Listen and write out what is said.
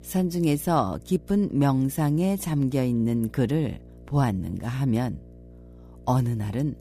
산중에서 깊은 명상에 잠겨 있는 그를 보았는가 하면 어느 날은